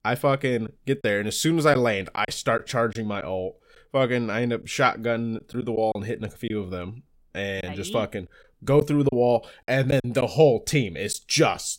I fucking get there. And as soon as I land, I start charging my ult. Fucking, I end up shotgun through the wall and hitting a few of them. And Aye. just fucking go through the wall and then the whole team is just